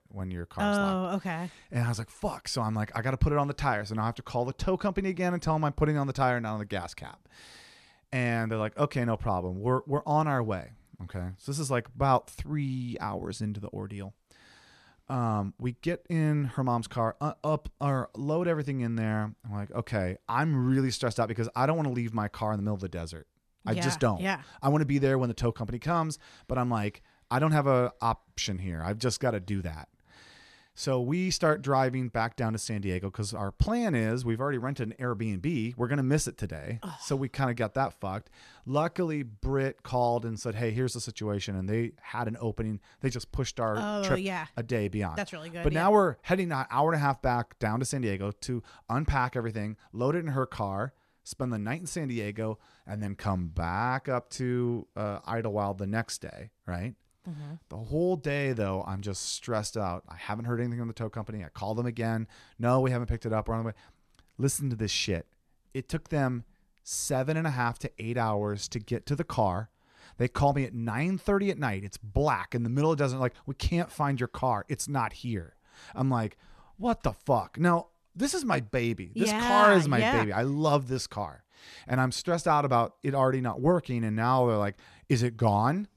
when your car. Oh, is locked. okay. And I was like, fuck. So I'm like, I got to put it on the tires, so and I have to call the tow company again and tell them I'm putting it on the tire, and not on the gas cap. And they're like, okay, no problem. We're, we're on our way. Okay. So this is like about three hours into the ordeal. Um we get in her mom's car uh, up or load everything in there I'm like okay I'm really stressed out because I don't want to leave my car in the middle of the desert I yeah. just don't yeah. I want to be there when the tow company comes but I'm like I don't have a option here I've just got to do that so we start driving back down to San Diego because our plan is we've already rented an Airbnb. We're going to miss it today. Ugh. So we kind of got that fucked. Luckily, Britt called and said, Hey, here's the situation. And they had an opening. They just pushed our oh, trip yeah. a day beyond. That's really good. But yeah. now we're heading an hour and a half back down to San Diego to unpack everything, load it in her car, spend the night in San Diego, and then come back up to uh, Idlewild the next day. Right. Uh-huh. The whole day though I'm just stressed out I haven't heard anything From the tow company I call them again No we haven't picked it up We're on the way Listen to this shit It took them Seven and a half To eight hours To get to the car They call me at 9 30 at night It's black In the middle of the desert Like we can't find your car It's not here I'm like What the fuck Now this is my baby this yeah, car is my yeah. baby i love this car and i'm stressed out about it already not working and now they're like is it gone